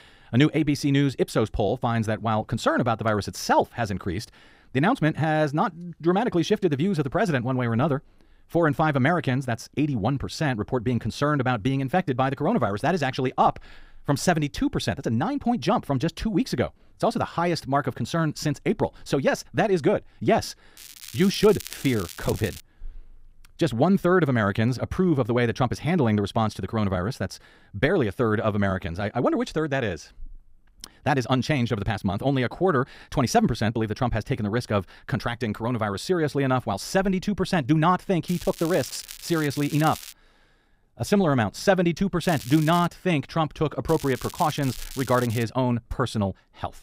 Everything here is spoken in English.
a new abc news ipsos poll finds that while concern about the virus itself has increased the announcement has not dramatically shifted the views of the president one way or another. Four in five Americans, that's 81%, report being concerned about being infected by the coronavirus. That is actually up from 72%. That's a nine point jump from just two weeks ago. It's also the highest mark of concern since April. So, yes, that is good. Yes, you should fear COVID. Just one third of Americans approve of the way that Trump is handling the response to the coronavirus. That's barely a third of Americans. I, I wonder which third that is. That is unchanged over the past month. Only a quarter, 27%, believe that Trump has taken the risk of contracting coronavirus seriously enough, while 72% do not think he took the risks seriously enough. A similar amount, 72 percent, do not think Trump took appropriate precautions regarding his own personal health.